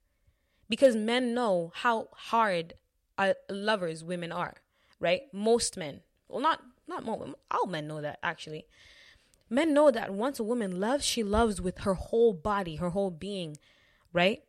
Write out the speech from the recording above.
because men know how hard lovers women are right most men well not not more, all men know that actually men know that once a woman loves she loves with her whole body her whole being right